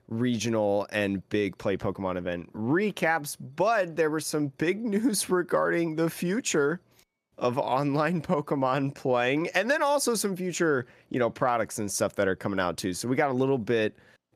regional and big play Pokemon event recaps. But there was some big news regarding the future of online Pokemon playing, and then also some future, you know, products and stuff that are coming out too. So we got a little bit.